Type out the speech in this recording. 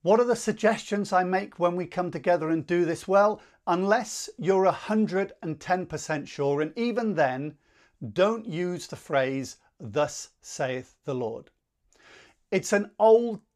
What are the suggestions I make when we come together and do this? Well, unless you're 110% sure, and even then, don't use the phrase, Thus saith the Lord. It's an Old